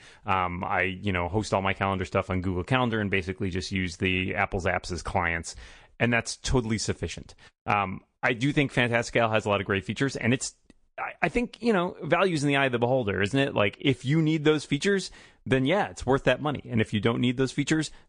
Um, I you know host all my calendar stuff on Google Calendar and basically just use the Apple's apps as clients, and that's totally sufficient. Um, I do think Fantastical has a lot of great features, and it's I, I think you know values in the eye of the beholder, isn't it? Like if you need those features then yeah it's worth that money and if you don't need those features